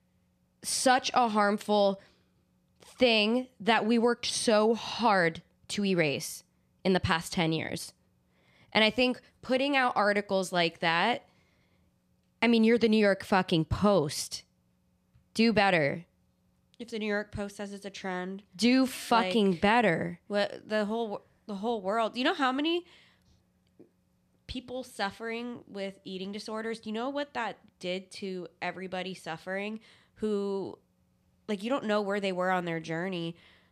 such a harmful thing that we worked so hard to erase in the past 10 years. And I think putting out articles like that, I mean, you're the New York fucking Post. Do better. If the New York Post says it's a trend, do fucking like, better. What well, the whole the whole world. you know how many people suffering with eating disorders? Do you know what that did to everybody suffering who like you don't know where they were on their journey?